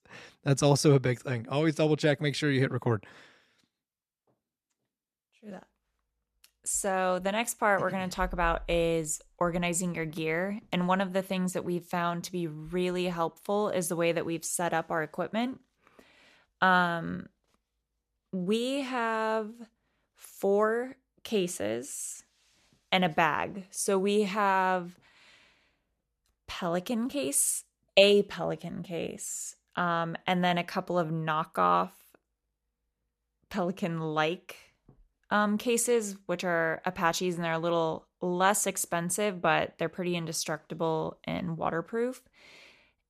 that's also a big thing. Always double check make sure you hit record. True that So the next part we're going to talk about is organizing your gear. and one of the things that we've found to be really helpful is the way that we've set up our equipment. Um, we have four cases and a bag. So we have. Pelican case, a pelican case, um, and then a couple of knockoff pelican like um, cases, which are Apache's and they're a little less expensive, but they're pretty indestructible and waterproof.